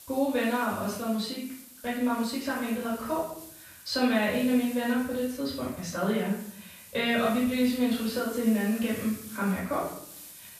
gode venner og også musik, rigtig meget musik sammen med en, der hedder K, som er en af mine venner på det tidspunkt. Jeg stadig er. Øh, og vi blev ligesom introduceret til hinanden gennem ham her K. Og